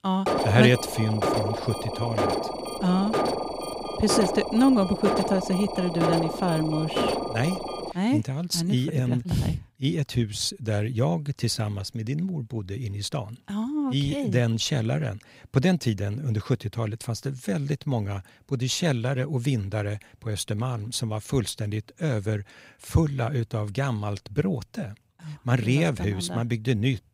Ja. Det här men... är ett fynd från 70-talet. Ja. Precis. Du, någon gång på 70-talet så hittade du den i farmors... Nej, nej. inte alls. Nej, nu får I du en... berätta, nej i ett hus där jag tillsammans med din mor bodde inne i stan. Oh, okay. I den källaren. På den tiden, under 70-talet, fanns det väldigt många både källare och vindare på Östermalm som var fullständigt överfulla av gammalt bråte. Man rev hus, man byggde nytt.